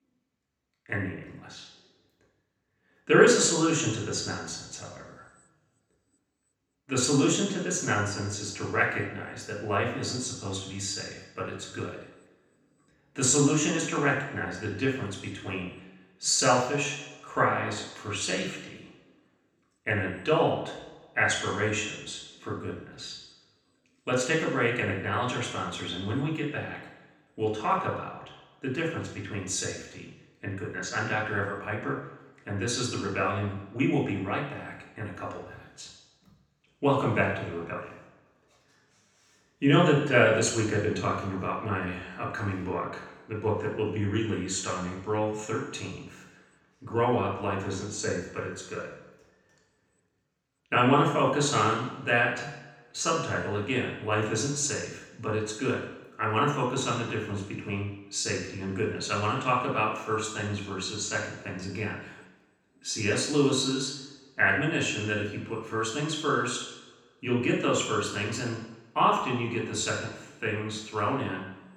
and meaningless. There is a solution to this nonsense, however. The solution to this nonsense is to recognize that life isn't supposed to be safe, but it's good. The solution is to recognize the difference between selfish cries for safety and adult aspirations for goodness. Let's take a break and acknowledge our sponsors. And when we get back, we'll talk about the difference between safety and goodness. I'm Dr. Everett Piper, and this is The Rebellion. We will be right back in a couple minutes. Welcome back to The Rebellion. You know that uh, this week I've been talking about my upcoming book, the book that will be released on April 13th Grow Up, Life Isn't Safe, But It's Good. Now I want to focus on that subtitle again Life Isn't Safe, But It's Good. I want to focus on the difference between safety and goodness. I want to talk about first things versus second things again. C.S. Lewis's admonition that if you put first things first, you'll get those first things and Often you get the second things thrown in